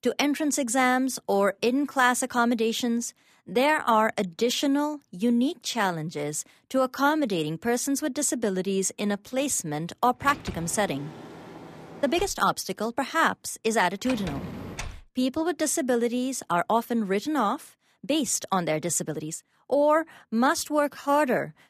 to entrance exams or in class accommodations, there are additional, unique challenges to accommodating persons with disabilities in a placement or practicum setting. The biggest obstacle, perhaps, is attitudinal. People with disabilities are often written off based on their disabilities. Or must work harder